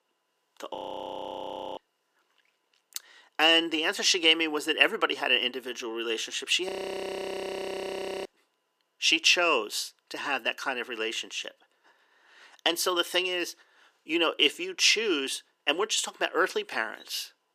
the And the answer she gave me was that everybody had an individual relationship. She had that. She chose to have that kind of relationship. And so the thing is, you know, if you choose, and we're just talking about earthly parents